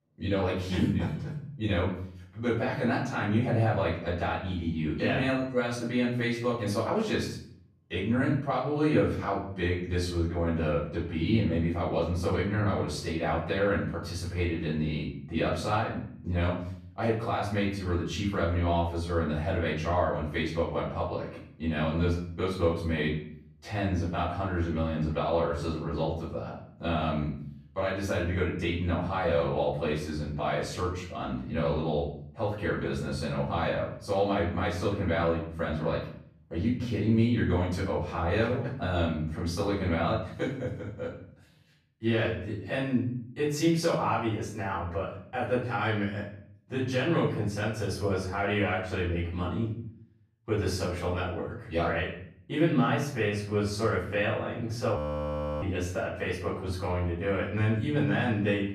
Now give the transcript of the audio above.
You know, like he knew. you know, but back in that time, you had to have like a .edu email yeah. address to be on Facebook. And so I was just ignorant, probably, of how big this was going to, to be. And maybe if I wasn't so ignorant, I would have stayed out there and participated in the the upside. You know. I had classmates who were the chief revenue officer and the head of HR when Facebook went public. You know, and those those folks made tens, if not hundreds, of millions of dollars as a result of that. Um, but I decided to go to Dayton, Ohio, of all places, and buy a search fund. You know, a little healthcare business in Ohio. So all my my Silicon Valley friends were like, "Are you kidding me? You're going to Ohio um, from Silicon Valley?" yeah, and it seems so obvious now, but at the time. It- the general consensus was, how do you actually make money with a social network? Yeah. Right? Even MySpace was sort of failing, so it obvious that Facebook was going to do it. And then even then, they,